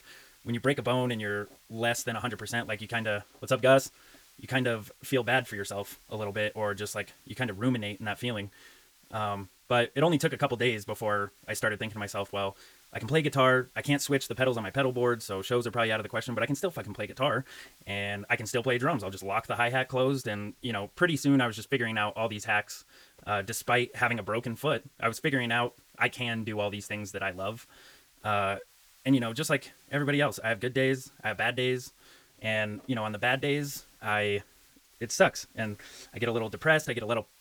when you break a bone and you're less than a hundred percent, like you kinda what's up, Gus? you kind of feel bad for yourself a little bit or just like you kind of ruminate in that feeling, um but it only took a couple days before. I started thinking to myself, well, I can play guitar. I can't switch the pedals on my pedal board. So shows are probably out of the question, but I can still fucking play guitar and I can still play drums. I'll just lock the hi-hat closed. And, you know, pretty soon I was just figuring out all these hacks. Uh, Despite having a broken foot, I was figuring out I can do all these things that I love. Uh, And, you know, just like. Everybody else, I have good days, I have bad days, and you know, on the bad days, I it sucks and I get a little depressed, I get a little